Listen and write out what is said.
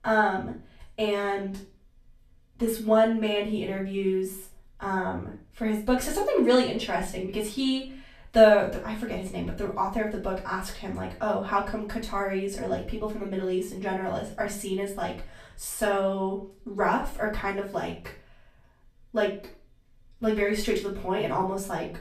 um and this one man he interviews um for his book says something really interesting because he the, the i forget his name but the author of the book asked him like oh how come qataris or like people from the middle east in general is, are seen as like so rough or kind of like like like very straight to the point in almost like